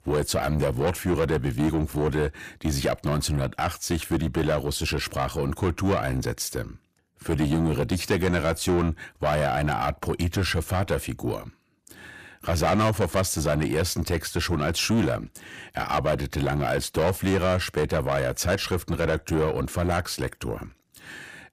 wo er zu einem der Wortführer der Bewegung wurde, die sich ab 1980 für die belarussische Sprache und Kultur einsetzte. Für die jüngere Dichtergeneration war er eine Art poetische Vaterfigur. Rasanau verfasste seine ersten Texte schon als Schüler. Er arbeitete lange als Dorflehrer, später war er Zeitschriftenredakteur und Verlagslektor.